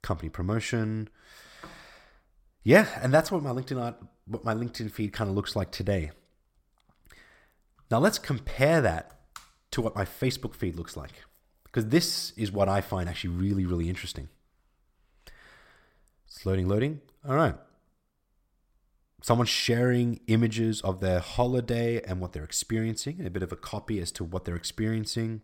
company promotion, yeah, and that's what my LinkedIn art, what my LinkedIn feed kind of looks like today. Now let's compare that to what my Facebook feed looks like, because this is what I find actually really, really interesting. It's Loading, loading. All right. Someone sharing images of their holiday and what they're experiencing, a bit of a copy as to what they're experiencing.